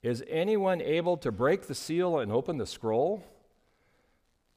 Is anyone able to break the seal and open the scroll?